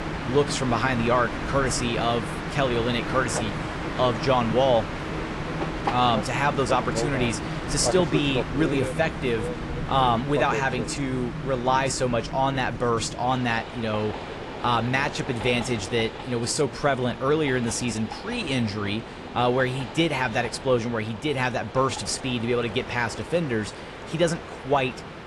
looks from behind the arc, courtesy of Kelly Olynyk, courtesy of John Wall, um, to have those opportunities to still be really effective um, without having to rely so much on that burst, on that you know. Uh, matchup advantage that you know was so prevalent earlier in the season pre-injury, uh, where he did have that explosion, where he did have that burst of speed to be able to get past defenders. He doesn't quite